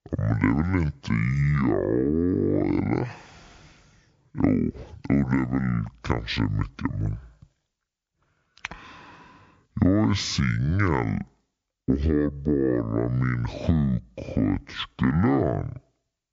Ja, men det är väl inte jag, eller? Jo, det är väl kanske mycket, men. Jag är singel och har bara min sjuksköterskelön.